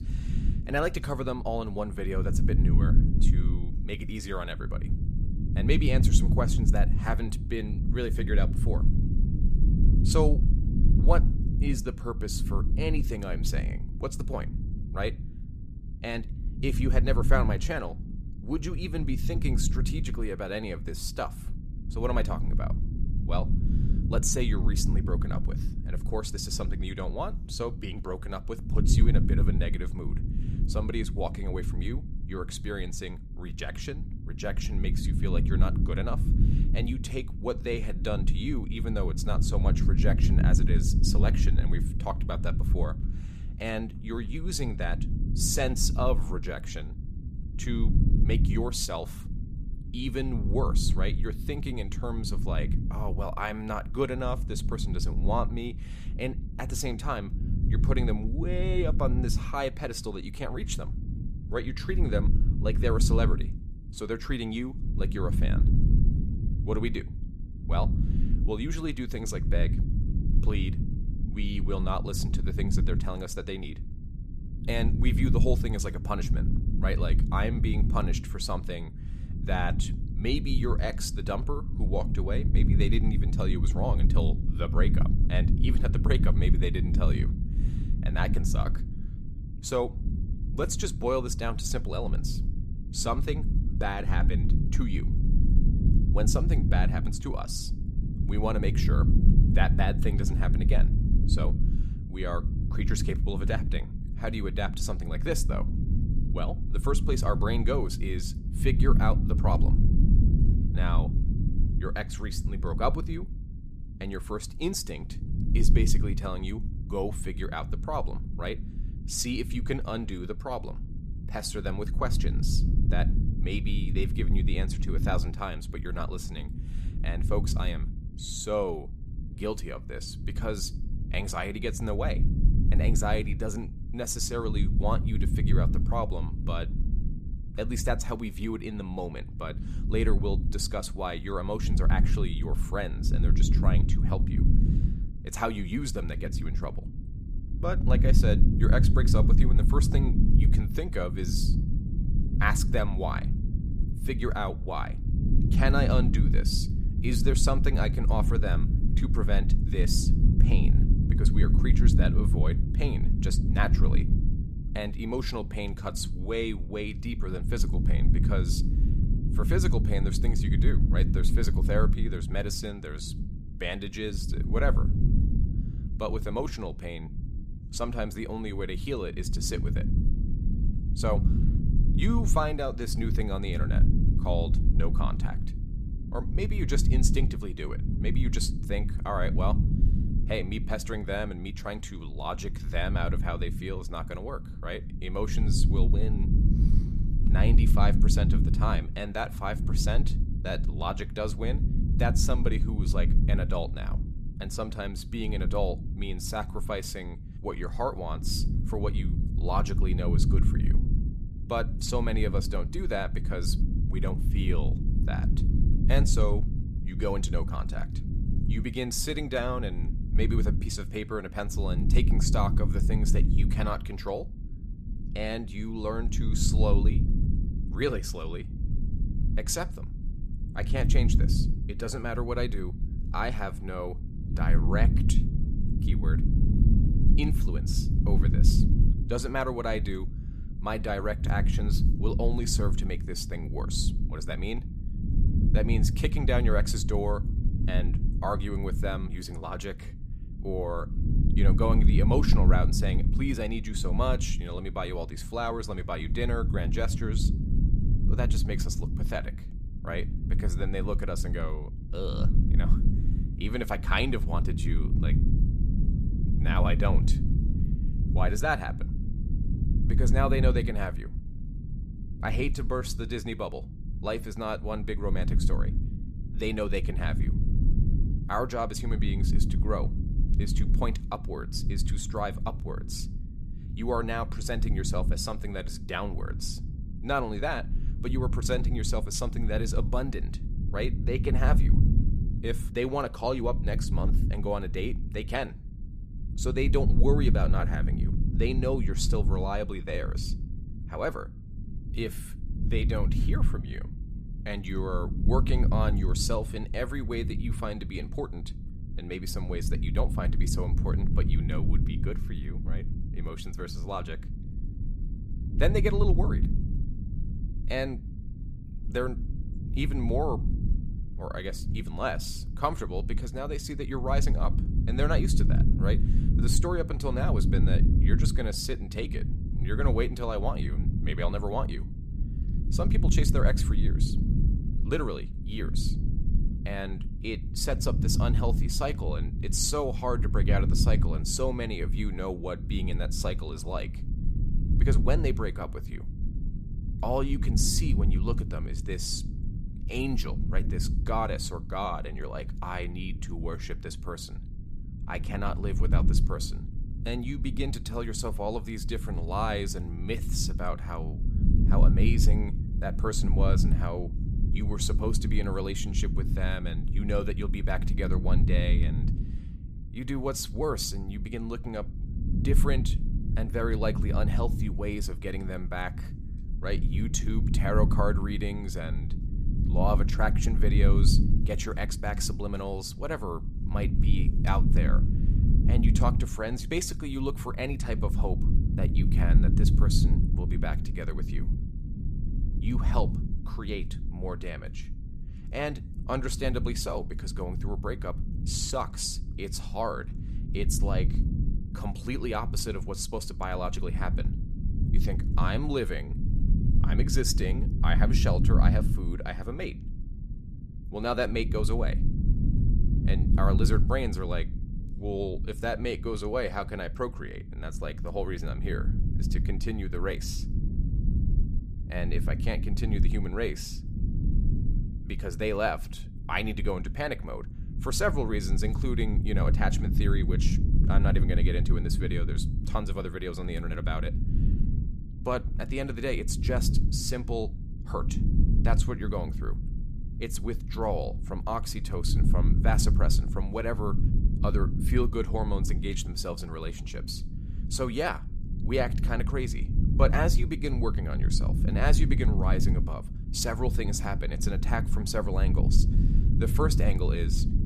and I like to cover them all in one video that's a bit newer to make it easier on everybody, and maybe answer some questions that haven't been really figured out before. So, what is the purpose for anything I'm saying? What's the point? Right? And if you had never found my channel, would you even be thinking strategically about any of this stuff? So, what am I talking about? Well, let's say you're recently broken up with, and of course, this is something that you don't want, so being broken up with puts you in a bit of a negative mood. Somebody is walking away from you, you're experiencing rejection, rejection makes you feel like you're not good enough, and you take what they had done to you, even though it's not so much rejection as it is selection, and we've talked about that before. And you're using that sense of rejection to make yourself even worse, right? You're thinking in terms of like, oh, well, I'm not good enough. This person doesn't want me. And at the same time, you're putting them way up on this high pedestal that you can't reach them, right? You're treating them like they're a celebrity. So they're treating you like you're a fan. What do we do? Well, we'll usually do things like beg, plead. We will not listen to the things that they're telling us that they need. And we view the whole thing as like a punishment, right? Like, I'm being punished for something that maybe your ex, the dumper who walked away, maybe they didn't even tell you it was wrong until the breakup. And even at the breakup, maybe they didn't tell you. And that can suck. So let's just boil this down to simple elements. Something bad happened to you. When something bad happens to us, we want to make sure that bad thing doesn't happen again. So, we are creatures capable of adapting. How do you adapt to something like this, though? Well, the first place our brain goes is figure out the problem. Now, your ex recently broke up with you, and your first instinct is basically telling you, go figure out the problem, right? See if you can undo the problem. Pester them with questions that maybe they've given you the answer to a thousand times, but you're not listening. And, folks, I am so guilty of this because. Anxiety gets in the way, and anxiety doesn't necessarily want you to figure out the problem, but at least that's how we view it in the moment. But later we'll discuss why your emotions are actually your friends and they're just trying to help you. It's how you use them that gets you in trouble. But like I said, your ex breaks up with you, and the first thing you can think of is ask them why. Figure out why. Can I undo this? Is there something I can offer them to prevent this pain? Because we are creatures that avoid pain, just naturally. And emotional pain cuts way, way deeper than physical pain. Because for physical pain, there's things you could do, right? There's physical therapy, there's medicine, there's bandages, whatever. But with emotional pain, sometimes the only way to heal it is to sit with it. So you find out this new thing on the internet called no contact. Or maybe you just instinctively do it. Maybe you just think, all right, well, Hey, me pestering them and me trying to logic them out of how they feel is not going to work, right? Emotions will win 95% of the time. And that 5%, that logic does win, that's somebody who is like an adult now. And sometimes being an adult means sacrificing what your heart wants for what you logically know is good for you. But so many of us don't do that because we don't feel that. And so you go into no contact you begin sitting down and maybe with a piece of paper and a pencil and taking stock of the things that you cannot control and you learn to slowly really slowly accept them i can't change this it doesn't matter what i do i have no direct keyword influence over this doesn't matter what i do my direct actions will only serve to make this thing worse what does that mean that means kicking down your ex's door and Arguing with them using logic, or you know, going the emotional route and saying, "Please, I need you so much." You know, let me buy you all these flowers. Let me buy you dinner. Grand gestures. Well, that just makes us look pathetic, right? Because then they look at us and go, "Ugh." You know, even if I kind of wanted you, like now I don't. Why does that happen? Because now they know they can have you. I hate to burst the Disney bubble. Life is not one big romantic story. They know they can have you. Our job as human beings is to grow, is to point upwards, is to strive upwards. You are now presenting yourself as something that is downwards. Not only that, but you are presenting yourself as something that is abundant, right? They can have you. If they want to call you up next month and go on a date, they can. So they don't worry about not having you. They know you're still reliably theirs. However, if they don't hear from you, and you're working on yourself in every way that you find to be important, and maybe some ways that you don't find to be so important, but you know would be good for you, right? Emotions versus logic. Then they get a little worried. And they're even more, or I guess even less, comfortable because now they see that you're rising up. And they're not used to that, right? The story up until now has been that you're just gonna sit and take it. And you're gonna wait until I want you, and maybe I'll never want you. Some people chase their ex for years literally years and it sets up this unhealthy cycle and it's so hard to break out of the cycle and so many of you know what being in that cycle is like because when they break up with you all you can see when you look at them is this angel right this goddess or god and you're like I need to worship this person I cannot live without this person and you begin to tell yourself all of these different lies and myths about how how amazing that person was and how you were supposed to be in a relationship with them, and you know that you'll be back together one day. And you do what's worse, and you begin looking up different and very likely unhealthy ways of getting them back, right? YouTube tarot card readings and law of attraction videos, get your ex back subliminals, whatever might be out there. And you talk to friends. Basically, you look for any type of hope that you can that this person will be back together with you. You help. Create more damage. And understandably so, because going through a breakup sucks. It's hard. It's like completely opposite of what's supposed to biologically happen. You think, I'm living, I'm existing, I have a shelter, I have food, I have a mate. Well, now that mate goes away. And our lizard brains are like, well, if that mate goes away, how can I procreate? And that's like the whole reason I'm here, is to continue the race. And if I can't continue the human race because they left, I need to go into panic mode for several reasons, including, you know, attachment theory, which I'm not even gonna get into in this video. There's tons of other videos on the internet about it. But at the end of the day, it's just simple hurt. That's what you're going through. It's withdrawal from oxytocin, from vasopressin, from whatever other feel good hormones engage themselves in relationships. So, yeah, we act kind of crazy. But as you begin working on yourself, and as you begin rising above, several things happen. It's an attack from several angles. The first angle is